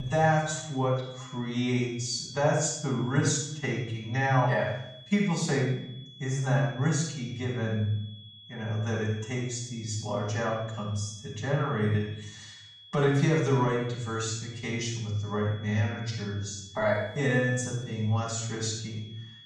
that's what creates, that's the risk taking. Now, yep. people say, isn't that risky given you know, that it takes these large outcomes to generate it? But if you have the right diversification with the right managers, right. it ends up being less risky.